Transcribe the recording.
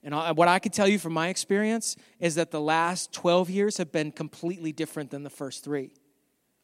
and I, what i can tell you from my experience is that the last 12 years have been completely different than the first three